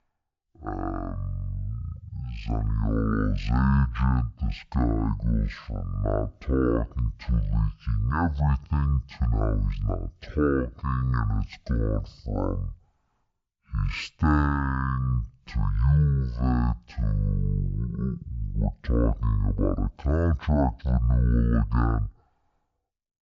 um, Zaniolo's agent. This guy goes from not talking to leaking everything to now he's not talking, and it's gone from. He's staying to Juve. To we're talking about a contract renewal again.